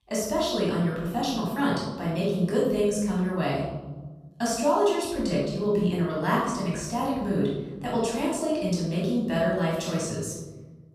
especially on your professional front, by making good things come your way. Astrologers predict you will be in a relaxed and ecstatic mood that will translate into making better life choices.